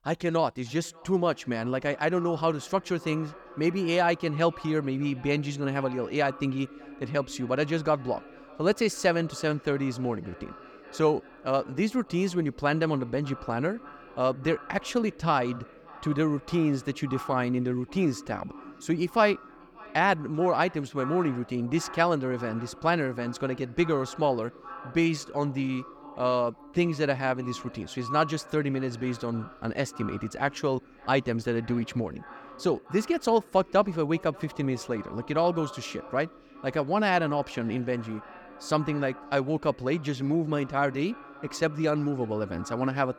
I cannot, it's just too much, man. Like I, I don't know how to structure things. Maybe AI can help here, maybe Benji's gonna have a little AI thingy that helps you, but I just got blocked. So let's say 7 to 7.30 is morning routine. So uh, these routines, when you plan them on the Benji planner, uh, they're actually tied to the routines that you define in the routines tab. So if I add more items to my morning routine, this calendar event, this planner event is gonna get bigger or smaller. Based on the uh, things that I have in this routine, so it's not just 30 minutes based on an estimate. It's actual items that I do each morning. So this gets all fucked up if I wake up 15 minutes later. Like it all goes to shit, right? Like I want to add an option in Benji, something like I woke up late, just move my entire day except the unmovable events. I want to have a